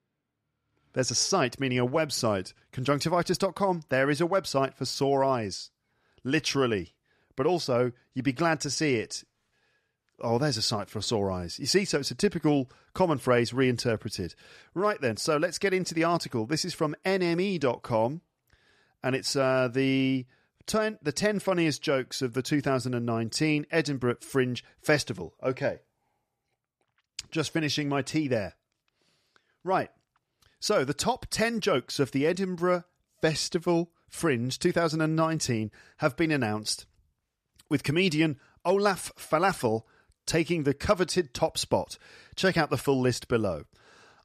there's a site meaning a website conjunctivitis.com there is a website for sore eyes literally but also you'd be glad to see it oh there's a site for sore eyes you see so it's a typical common phrase reinterpreted right then so let's get into the article this is from nme.com and it's uh, the 10 the 10 funniest jokes of the 2019 edinburgh fringe festival okay just finishing my tea there right so, the top 10 jokes of the Edinburgh Festival Fringe 2019 have been announced, with comedian Olaf Falafel taking the coveted top spot. Check out the full list below.